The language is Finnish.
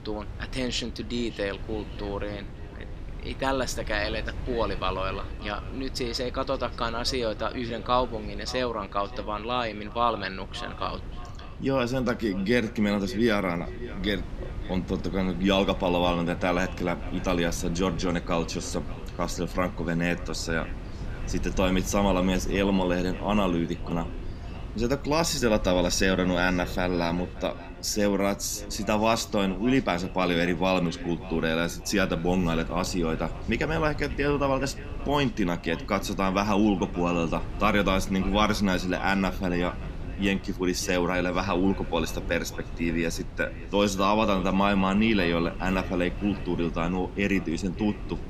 attention to detail kulttuuriin. Ei tällaistakään eletä puolivaloilla ja nyt siis ei katsotakaan asioita yhden kaupungin ja seuran kautta, vaan laajemmin valmennuksen kautta. Joo, ja sen takia Gertki meillä on tässä vieraana. Gert... on totta kai jalkapallovalmentaja tällä hetkellä Italiassa, Giorgione Calciossa, Castelfranco Franco Venetossa ja sitten toimit samalla myös Elmo-lehden analyytikkona. Se on klassisella tavalla seurannut nfl mutta seuraat sitä vastoin ylipäänsä paljon eri valmiuskulttuureilla ja sitten sieltä bongailet asioita, mikä meillä on ehkä tietyllä tavalla tässä pointtinakin, että katsotaan vähän ulkopuolelta, tarjotaan sitten varsinaiselle varsinaisille NFL- jenkkifurissa seuraille vähän ulkopuolista perspektiiviä sitten toisaalta avataan tätä maailmaa niille, joille NFL ei kulttuuriltaan ole erityisen tuttu.